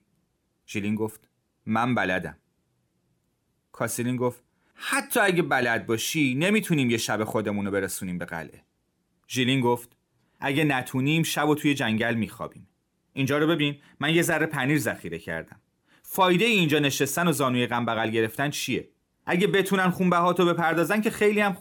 ژیلین گفت من بلدم کاسلین گفت حتی اگه بلد باشی نمیتونیم یه شب خودمون رو برسونیم به قلعه ژیلین گفت اگه نتونیم شب و توی جنگل میخوابیم اینجا رو ببین من یه ذره پنیر ذخیره کردم فایده اینجا نشستن و زانوی غم بغل گرفتن چیه اگه بتونن خون به بپردازن که خیلی هم